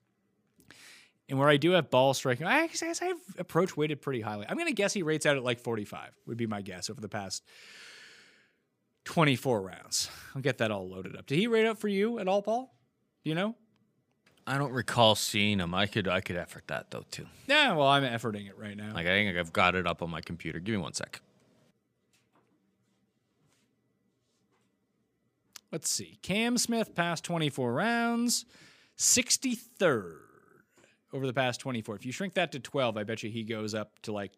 And where I do have ball striking, I guess I have approach weighted pretty highly. I'm gonna guess he rates out at like 45, would be my guess, over the past 24 rounds. I'll get that all loaded up. Did he rate up for you at all, Paul? Do you know? I don't recall seeing him I could I could effort that though too yeah well I'm efforting it right now like I think I've got it up on my computer give me one sec let's see cam Smith passed 24 rounds 63rd over the past 24 if you shrink that to 12 I bet you he goes up to like